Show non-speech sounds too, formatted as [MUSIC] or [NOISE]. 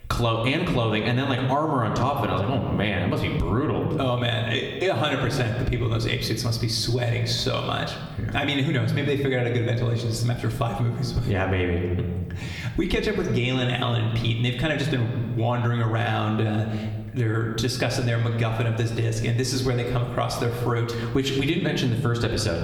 clo and clothing, and then like armor on top of it. And I was like, oh man, it must be brutal. Oh man, a hundred percent. The people in those ape suits must be sweating so much. Yeah. I mean, who knows? Maybe they figured out a good ventilation system after five movies. [LAUGHS] yeah, maybe. We catch up with Galen, and Alan, and Pete, and they've kind of just been wandering around. Uh, they're discussing their macguffin of this disc and this is where they come across their fruit which we didn't mention in the first episode